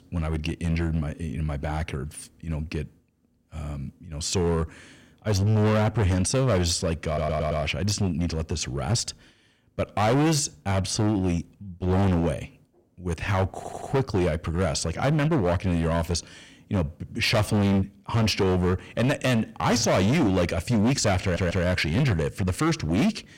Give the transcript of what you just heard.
when I would get injured in my you in my back or you know get um, you know sore. I was more apprehensive. I was just like, gosh, I just need to let this rest. But I was absolutely blown away with how quickly I progressed. Like, I remember walking into your office, you know, shuffling, hunched over. And and I saw you like a few weeks after I actually injured it. For the first week,